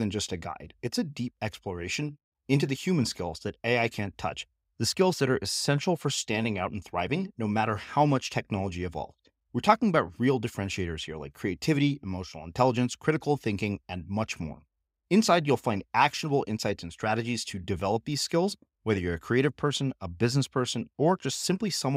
just a guide, it's a deep exploration into the human skills that AI can't touch, the skills that are essential for standing out and thriving no matter how much technology evolves. We're talking about real differentiators here, like creativity, emotional intelligence, critical thinking, and much more. Inside, you'll find actionable insights and strategies to develop these skills, whether you're a creative person, a business person, or just simply